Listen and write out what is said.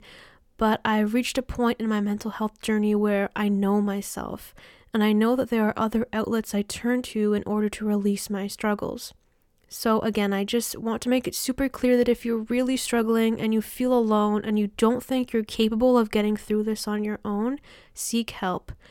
But I've reached a point in my mental health journey where I know myself. And I know that there are other outlets I turn to in order to release my struggles. So, again, I just want to make it super clear that if you're really struggling and you feel alone and you don't think you're capable of getting through this on your own, seek help.